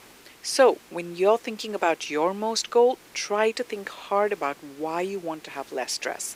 So, when you're thinking about your most goal, try to think hard about why you want to have less stress.